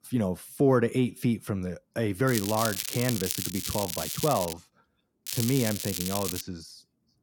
you know four to eight feet from the a very large canvas it could be 12 by 12 to me I'm thinking oh this is